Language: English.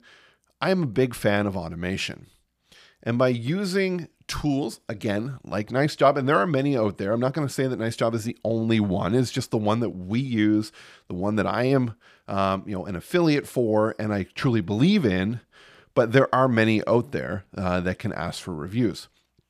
i'm a big fan of automation and by using tools again like nice job and there are many out there i'm not going to say that nice job is the only one It's just the one that we use the one that i am um, you know an affiliate for and i truly believe in but there are many out there uh, that can ask for reviews